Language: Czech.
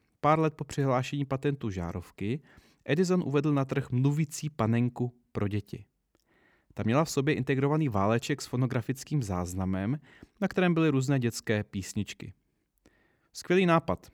pár let po přihlášení patentu žárovky, Edison uvedl na trh mluvící panenku pro děti. Ta měla v sobě integrovaný váleček s fonografickým záznamem, na kterém byly různé dětské písničky. Skvělý nápad.